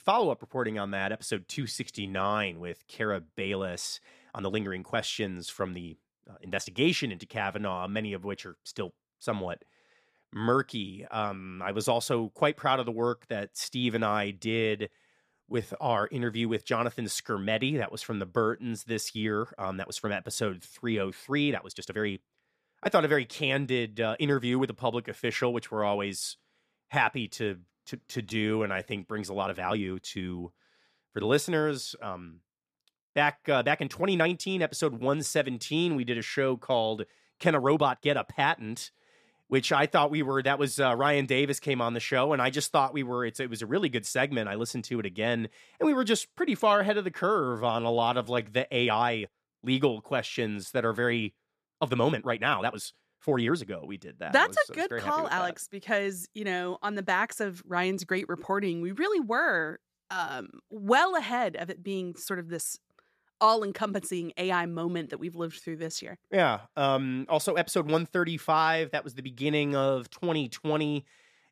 follow up reporting on that episode two sixty nine with Kara Bayless on the lingering questions from the uh, investigation into Kavanaugh, many of which are still somewhat. Murky. Um, I was also quite proud of the work that Steve and I did with our interview with Jonathan skermetti That was from the Burtons this year. Um, That was from episode three hundred three. That was just a very, I thought, a very candid uh, interview with a public official, which we're always happy to to to do, and I think brings a lot of value to for the listeners. Um, back uh, back in twenty nineteen, episode one seventeen, we did a show called "Can a Robot Get a Patent." which i thought we were that was uh, ryan davis came on the show and i just thought we were it's, it was a really good segment i listened to it again and we were just pretty far ahead of the curve on a lot of like the ai legal questions that are very of the moment right now that was four years ago we did that that's was, a good call alex that. because you know on the backs of ryan's great reporting we really were um well ahead of it being sort of this all encompassing AI moment that we've lived through this year. Yeah. Um, also, episode 135, that was the beginning of 2020.